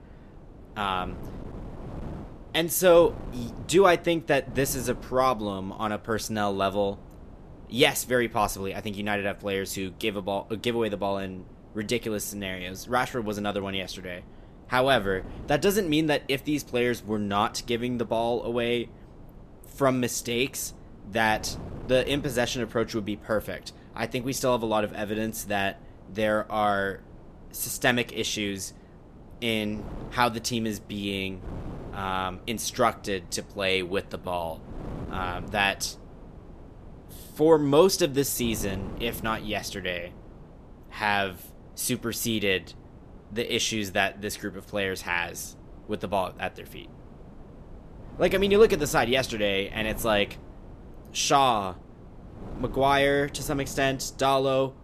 um, and so do i think that this is a problem on a personnel level Yes, very possibly. I think United have players who give a ball, give away the ball in ridiculous scenarios. Rashford was another one yesterday. However, that doesn't mean that if these players were not giving the ball away from mistakes, that the in possession approach would be perfect. I think we still have a lot of evidence that there are systemic issues in how the team is being, um, instructed to play with the ball, um, that, for most of this season if not yesterday have superseded the issues that this group of players has with the ball at their feet like i mean you look at the side yesterday and it's like shaw Maguire, to some extent dalo